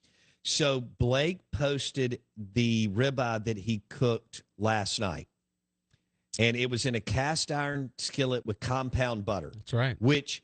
So Blake posted the ribeye that he cooked last night. And it was in a cast iron skillet with compound butter. That's right. Which